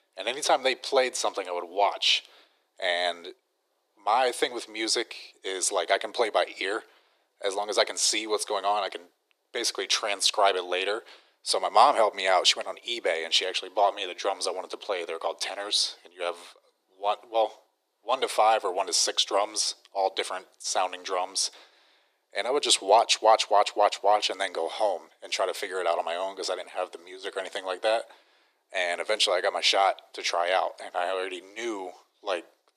And anytime they played something, I would watch. And my thing with music is like I can play by ear as long as I can see what's going on. I can basically transcribe it later so my mom helped me out she went on eBay and she actually bought me the drums i wanted to play they're called tenors and you have one well one to five or one to six drums all different sounding drums and i would just watch watch watch watch watch and then go home and try to figure it out on my own because i didn't have the music or anything like that and eventually i got my shot to try out and i already knew like